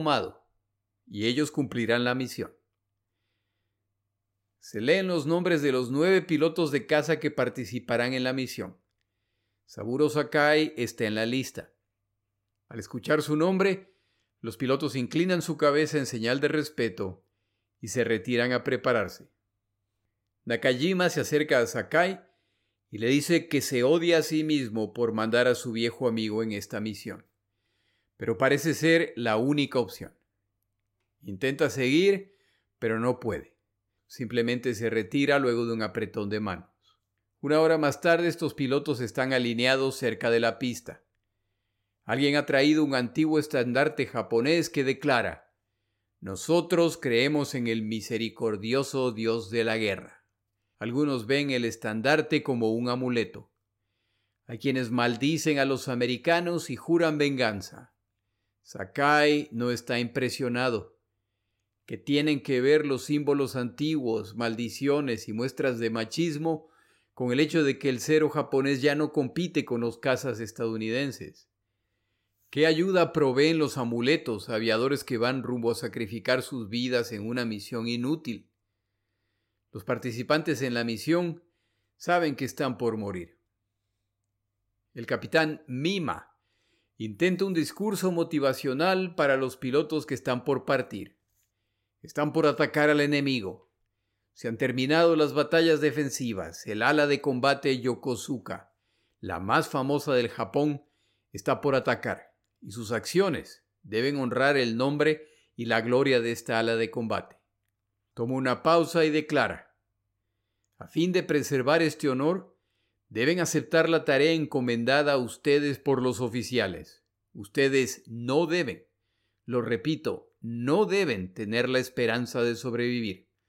y ellos cumplirán la misión. Se leen los nombres de los nueve pilotos de caza que participarán en la misión. Saburo Sakai está en la lista. Al escuchar su nombre, los pilotos inclinan su cabeza en señal de respeto y se retiran a prepararse. Nakajima se acerca a Sakai y le dice que se odia a sí mismo por mandar a su viejo amigo en esta misión. Pero parece ser la única opción. Intenta seguir, pero no puede. Simplemente se retira luego de un apretón de manos. Una hora más tarde, estos pilotos están alineados cerca de la pista. Alguien ha traído un antiguo estandarte japonés que declara: Nosotros creemos en el misericordioso Dios de la guerra. Algunos ven el estandarte como un amuleto. Hay quienes maldicen a los americanos y juran venganza. Sakai no está impresionado que tienen que ver los símbolos antiguos, maldiciones y muestras de machismo con el hecho de que el cero japonés ya no compite con los cazas estadounidenses. ¿Qué ayuda proveen los amuletos, aviadores que van rumbo a sacrificar sus vidas en una misión inútil? Los participantes en la misión saben que están por morir. El capitán Mima intenta un discurso motivacional para los pilotos que están por partir. Están por atacar al enemigo. Se han terminado las batallas defensivas. El ala de combate Yokosuka, la más famosa del Japón, está por atacar. Y sus acciones deben honrar el nombre y la gloria de esta ala de combate. Tomó una pausa y declara. A fin de preservar este honor, deben aceptar la tarea encomendada a ustedes por los oficiales. Ustedes no deben. Lo repito no deben tener la esperanza de sobrevivir.